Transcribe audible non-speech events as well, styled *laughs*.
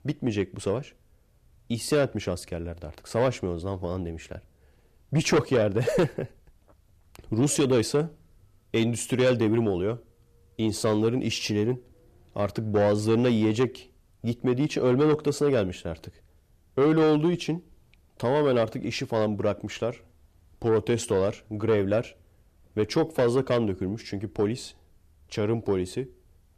bitmeyecek bu savaş. İsyan etmiş askerler de artık. Savaşmıyoruz lan falan demişler. Birçok yerde. *laughs* Rusya'da ise endüstriyel devrim oluyor insanların, işçilerin artık boğazlarına yiyecek gitmediği için ölme noktasına gelmişler artık. Öyle olduğu için tamamen artık işi falan bırakmışlar. Protestolar, grevler ve çok fazla kan dökülmüş. Çünkü polis, çarın polisi